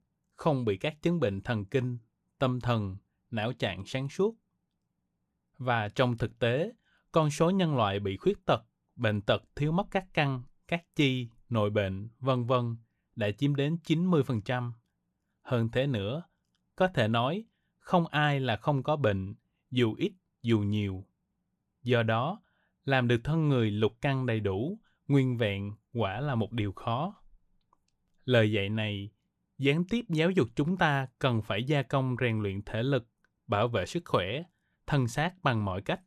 không bị các chứng bệnh thần kinh tâm thần, não trạng sáng suốt. Và trong thực tế, con số nhân loại bị khuyết tật, bệnh tật thiếu mất các căn, các chi, nội bệnh, vân vân đã chiếm đến 90%. Hơn thế nữa, có thể nói, không ai là không có bệnh, dù ít, dù nhiều. Do đó, làm được thân người lục căng đầy đủ, nguyên vẹn, quả là một điều khó. Lời dạy này gián tiếp giáo dục chúng ta cần phải gia công rèn luyện thể lực, bảo vệ sức khỏe, thân xác bằng mọi cách,